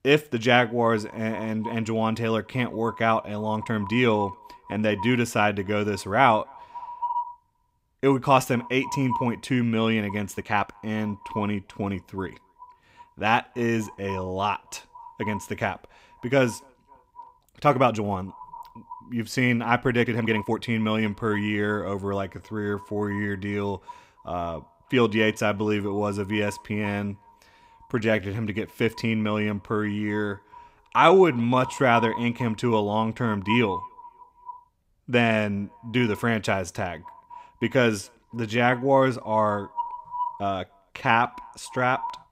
If the Jaguars and and, and Jawan Taylor can't work out a long term deal, and they do decide to go this route, it would cost them 18.2 million against the cap in 2023. That is a lot against the cap because talk about Jawan you've seen I predicted him getting 14 million per year over like a three or four year deal uh Field Yates I believe it was a VSPN projected him to get 15 million per year I would much rather ink him to a long-term deal than do the franchise tag because the Jaguars are uh cap strapped